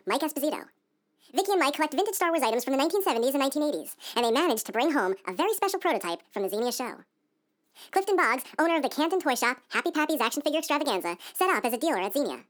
Mike Esposito. Vicky and Mike collect vintage Star Wars items from the 1970s and 1980s, and they managed to bring home a very special prototype from the Xenia show. Clifton Boggs, owner of the Canton Toy Shop Happy Pappy's Action Figure Extravaganza, set up as a dealer at Xenia.